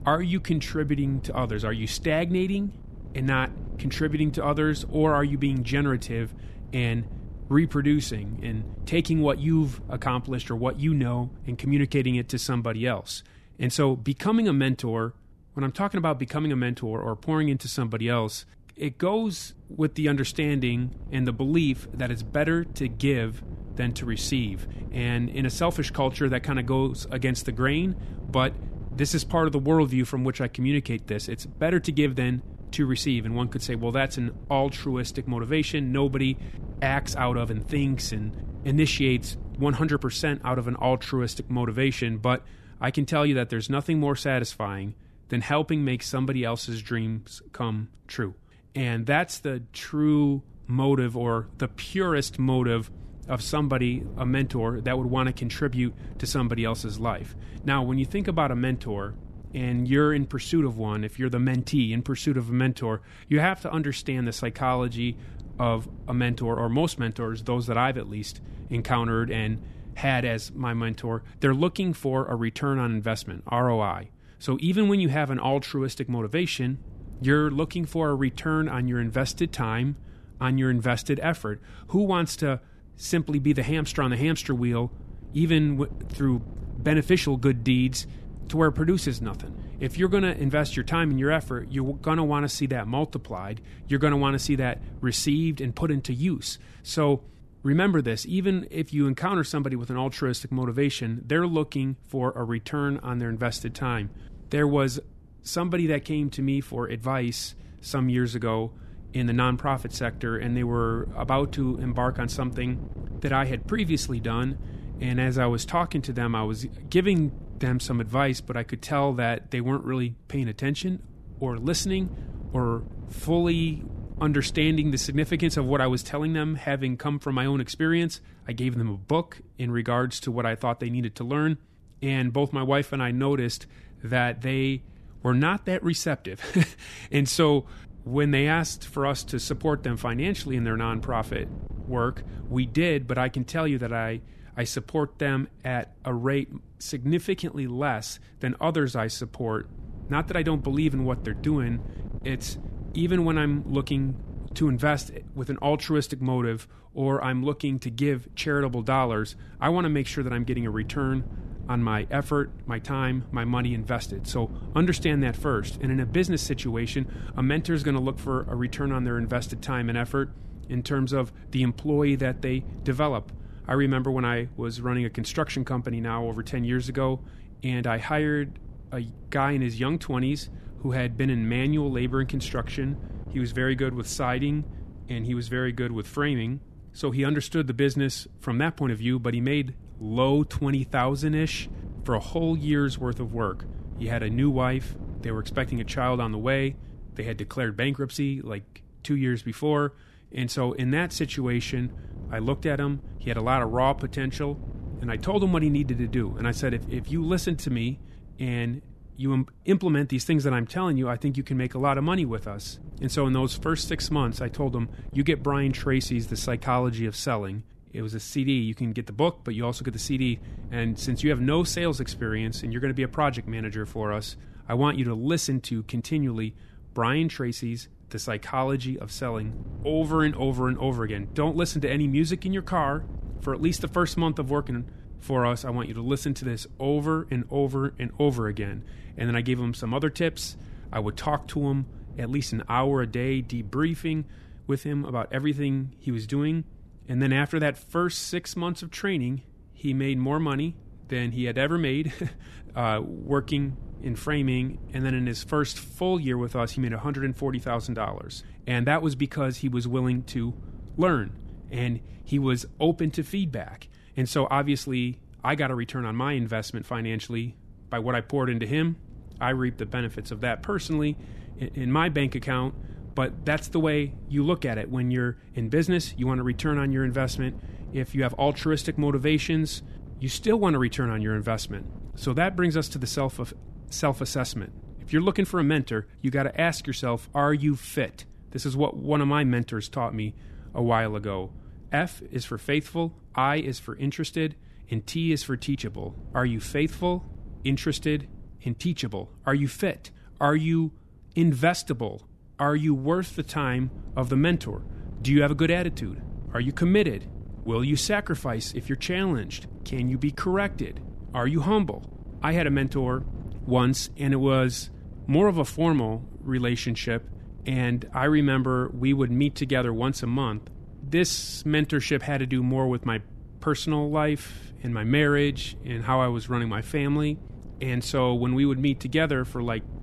are you contributing to others? Are you stagnating and not contributing to others or are you being generative and Reproducing and taking what you've accomplished or what you know and communicating it to somebody else. And so, becoming a mentor, when I'm talking about becoming a mentor or pouring into somebody else, it goes with the understanding and the belief that it's better to give than to receive. And in a selfish culture, that kind of goes against the grain, but this is part of the worldview from which I communicate this. It's better to give than to receive. And one could say, well, that's an altruistic motivation. Nobody Acts out of and thinks and initiates 100% out of an altruistic motivation. But I can tell you that there's nothing more satisfying than helping make somebody else's dreams come true. And that's the true motive or the purest motive of somebody, a mentor, that would want to contribute to somebody else's life. Now, when you think about a mentor and you're in pursuit of one, if you're the mentee in pursuit of a mentor, you have to understand the psychology. Of a mentor, or most mentors, those that I've at least encountered and had as my mentor, they're looking for a return on investment, ROI. So even when you have an altruistic motivation, you're looking for a return on your invested time, on your invested effort. Who wants to simply be the hamster on the hamster wheel, even w- through beneficial good deeds? To where it produces nothing. If you're going to invest your time and your effort, you're going to want to see that multiplied. You're going to want to see that received and put into use. So remember this even if you encounter somebody with an altruistic motivation, they're looking for a return on their invested time. There was somebody that came to me for advice some years ago in the nonprofit sector, and they were about to embark on something that I had previously done. And as I was talking to them, I was giving. Them some advice, but I could tell that they weren't really paying attention or listening or fully understanding the significance of what I was telling them. Having come from my own experience, I gave them a book in regards to what I thought they needed to learn. And both my wife and I noticed that they were not that receptive. And so when they asked for us to support them financially in their nonprofit work, we did. But I can tell you that I. I support them at a rate significantly less than others I support. Not that I don't believe in what they're doing, it's even when I'm looking to invest with an altruistic motive or I'm looking to give charitable dollars, I wanna make sure that I'm getting a return on my effort, my time, my money invested. So understand that first. And in a business situation, a mentor is gonna look for a return on their invested time and effort in terms of the employee that they develop. I remember when I was running a construction company now over ten years ago, and I hired a guy in his young twenties who had been in manual labor and construction. He was very good with siding and he was very good with framing. So he understood the business from that point of view, but he made low twenty thousand ish for a whole year's worth of work. He had a new wife, they were expecting a child on the way, they had declared bankruptcy like two years before, and so in that situation. I looked at him. He had a lot of raw potential. And I told him what he needed to do. And I said, if, if you listen to me and you implement these things that I'm telling you, I think you can make a lot of money with us. And so, in those first six months, I told him, you get Brian Tracy's The Psychology of Selling. It was a CD. You can get the book, but you also get the CD. And since you have no sales experience and you're going to be a project manager for us, I want you to listen to continually Brian Tracy's The Psychology of Selling. Over and over and over again. Don't listen to any music in your car for at least the first month of working for us. I want you to listen to this over and over and over again. And then I gave him some other tips. I would talk to him at least an hour a day, debriefing with him about everything he was doing. And then after that first six months of training, he made more money than he had ever made uh, working. In framing. And then in his first full year with us, he made $140,000. And that was because he was willing to learn and he was open to feedback. And so obviously, I got a return on my investment financially by what I poured into him. I reaped the benefits of that personally in my bank account. But that's the way you look at it. When you're in business, you want to return on your investment. If you have altruistic motivations, you still want to return on your investment. So that brings us to the self of. Self assessment. If you're looking for a mentor, you got to ask yourself, are you fit? This is what one of my mentors taught me a while ago. F is for faithful, I is for interested, and T is for teachable. Are you faithful, interested, and teachable? Are you fit? Are you investable? Are you worth the time of the mentor? Do you have a good attitude? Are you committed? Will you sacrifice if you're challenged? Can you be corrected? Are you humble? I had a mentor. Once and it was more of a formal relationship. And I remember we would meet together once a month. This mentorship had to do more with my personal life and my marriage and how I was running my family. And so when we would meet together for like